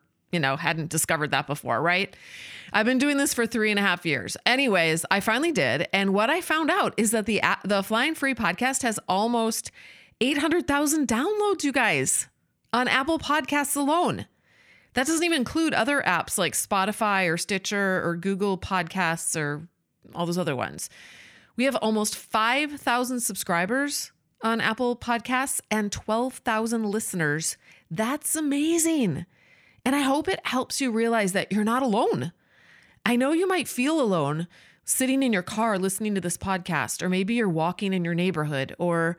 you know, hadn't discovered that before, right? I've been doing this for three and a half years. Anyways, I finally did. And what I found out is that the, app, the Flying Free podcast has almost 800,000 downloads, you guys, on Apple Podcasts alone. That doesn't even include other apps like Spotify or Stitcher or Google Podcasts or all those other ones. We have almost 5,000 subscribers on Apple Podcasts and 12,000 listeners. That's amazing. And I hope it helps you realize that you're not alone. I know you might feel alone sitting in your car listening to this podcast, or maybe you're walking in your neighborhood, or